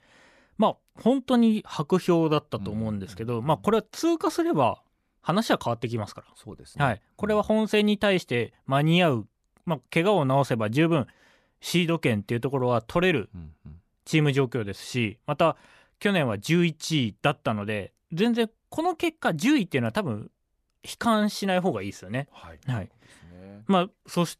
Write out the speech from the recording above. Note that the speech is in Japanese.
、まあ、本当に白票だったと思うんですけど、うん、まあ、これは通過すれば話は変わってきますから。そうですね。はい。うん、これは本戦に対して間に合う、まあ、怪我を治せば十分。シード権っていうところは取れるチーム状況ですし、また去年は11位だったので、全然この結果10位っていうのは多分悲観しない方がいいですよね。はい。はい。ね、まあ、そし